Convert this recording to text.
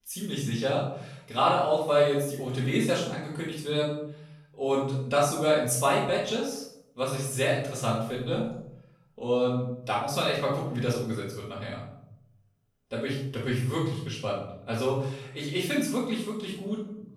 ziemlich sicher. Gerade auch, weil jetzt die OTWs ja schon angekündigt werden. Und das sogar in zwei Badges, was ich sehr interessant finde. Und da muss man echt mal gucken, wie das umgesetzt wird nachher. Da bin ich, da bin ich wirklich gespannt. Also ich, ich finde es wirklich, wirklich gut,